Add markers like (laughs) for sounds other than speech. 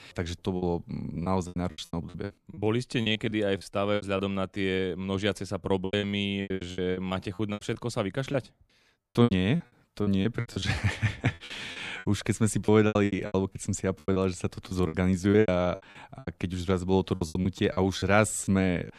Takže to bolo naozaj náročné obdobie. Boli ste niekedy aj v stave vzhľadom na tie množiace sa problémy, že máte chuť na všetko sa vykašľať? To nie, to nie, pretože... (laughs) už keď sme si povedali, alebo keď som si ja povedal, že sa toto zorganizuje a, a keď už raz bolo to rozhodnutie a už raz sme